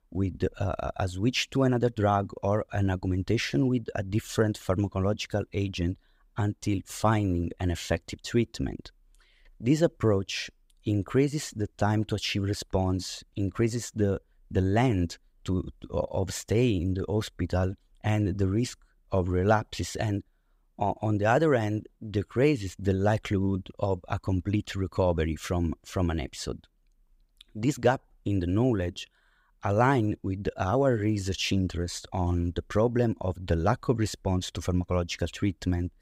with uh, a switch to another drug or an augmentation with a different pharmacological agent until finding an effective treatment. This approach increases the time to achieve response, increases the, the length to, to, of stay in the hospital and the risk of relapses. And on the other end, decreases the likelihood of a complete recovery from, from an episode. This gap in the knowledge align with our research interest on the problem of the lack of response to pharmacological treatment